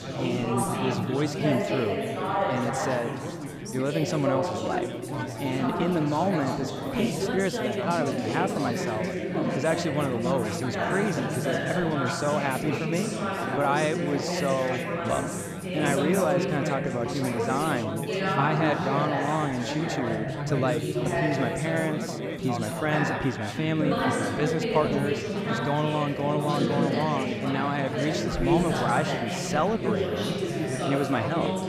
And this voice came through and it said, you're living someone else's life. And in the moment, this peak experience that i thought i was going to have for myself was actually one of the lowest it was crazy because like everyone was so happy for me but i was so low and i realized kind of talking about human design i had gone along and choo-chooed to like appease my parents appease my friends appease my family appease my business partners just going along going along going along and now i had reached this moment where i should be celebrating and it was my health